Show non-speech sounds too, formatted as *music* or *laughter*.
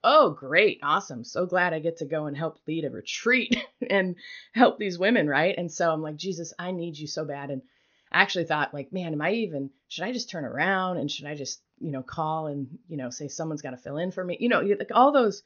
oh great awesome so glad I get to go and help lead a retreat *laughs* and help these women right and so I'm like Jesus I need you so bad and Actually thought like, man, am I even? Should I just turn around and should I just, you know, call and you know say someone's got to fill in for me? You know, like all those